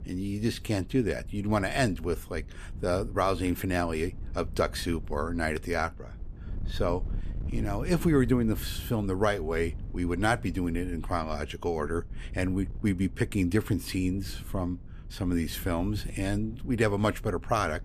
and you just can't do that. You'd want to end with like the rousing finale of duck soup or night at the opera. So, you know, if we were doing the film the right way, we would not be doing it in chronological order and we would be picking different scenes from some of these films and we'd have a much better